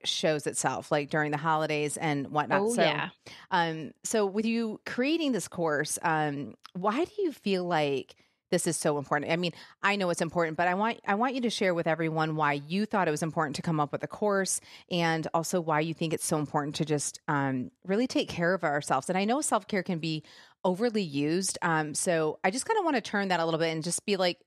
shows itself like during the holidays and whatnot. Oh, so yeah. um so with you creating this course, um why do you feel like this is so important. I mean, I know it's important, but I want I want you to share with everyone why you thought it was important to come up with a course, and also why you think it's so important to just um, really take care of ourselves. And I know self care can be overly used, um, so I just kind of want to turn that a little bit and just be like